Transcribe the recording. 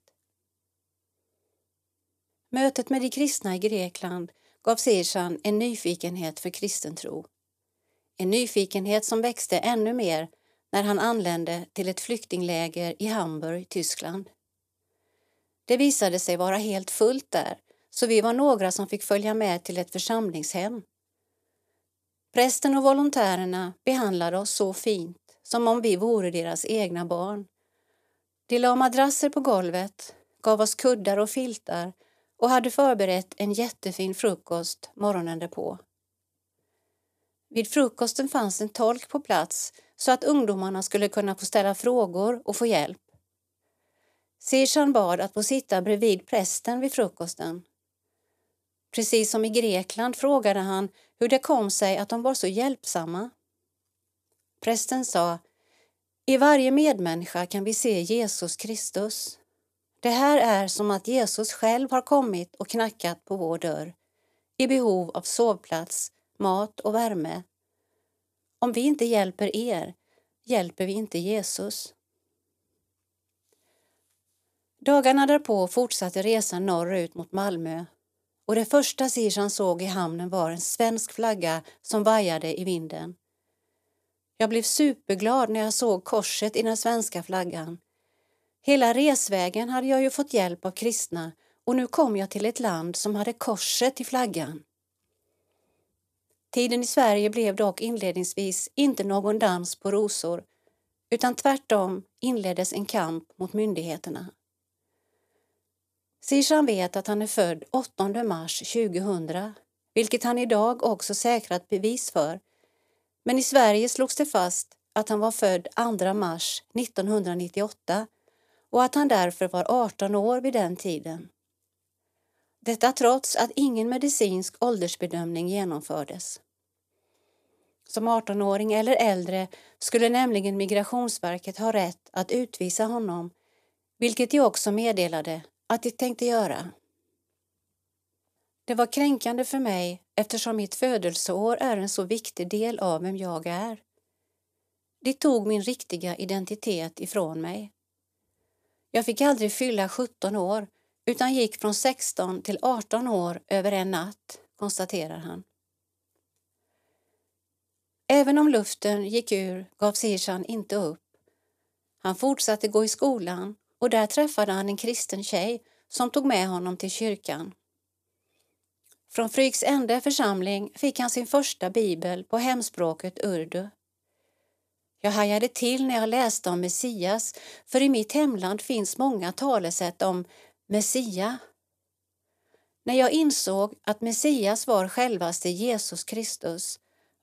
Mötet med de kristna i Grekland gav Sirsan en nyfikenhet för kristen tro. En nyfikenhet som växte ännu mer när han anlände till ett flyktingläger i Hamburg, Tyskland. Det visade sig vara helt fullt där så vi var några som fick följa med till ett församlingshem. Prästen och volontärerna behandlade oss så fint som om vi vore deras egna barn. De la madrasser på golvet, gav oss kuddar och filtar och hade förberett en jättefin frukost morgonen därpå. Vid frukosten fanns en tolk på plats så att ungdomarna skulle kunna få ställa frågor och få hjälp. Sishan bad att få sitta bredvid prästen vid frukosten. Precis som i Grekland frågade han hur det kom sig att de var så hjälpsamma. Prästen sa I varje medmänniska kan vi se Jesus Kristus. Det här är som att Jesus själv har kommit och knackat på vår dörr, i behov av sovplats mat och värme. Om vi inte hjälper er, hjälper vi inte Jesus. Dagarna därpå fortsatte resan norrut mot Malmö och det första Sishan såg i hamnen var en svensk flagga som vajade i vinden. Jag blev superglad när jag såg korset i den svenska flaggan. Hela resvägen hade jag ju fått hjälp av kristna och nu kom jag till ett land som hade korset i flaggan. Tiden i Sverige blev dock inledningsvis inte någon dans på rosor utan tvärtom inleddes en kamp mot myndigheterna. Sishan vet att han är född 8 mars 2000, vilket han idag också säkrat bevis för, men i Sverige slogs det fast att han var född 2 mars 1998 och att han därför var 18 år vid den tiden. Detta trots att ingen medicinsk åldersbedömning genomfördes. Som 18-åring eller äldre skulle nämligen Migrationsverket ha rätt att utvisa honom vilket jag också meddelade att de tänkte göra. Det var kränkande för mig eftersom mitt födelseår är en så viktig del av vem jag är. Det tog min riktiga identitet ifrån mig. Jag fick aldrig fylla 17 år utan gick från 16 till 18 år över en natt, konstaterar han. Även om luften gick ur gav Sirsan inte upp. Han fortsatte gå i skolan och där träffade han en kristen tjej som tog med honom till kyrkan. Från Frygs ende församling fick han sin första bibel på hemspråket urdu. Jag hajade till när jag läste om Messias för i mitt hemland finns många talesätt om Messia. När jag insåg att Messias var självaste Jesus Kristus